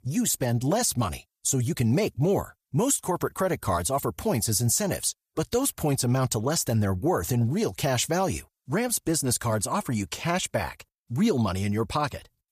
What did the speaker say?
you spend less money so you can make more. Most corporate credit cards offer points as incentives, but those points amount to less than they're worth in real cash value. RAMP's business cards offer you cash back, real money in your pocket.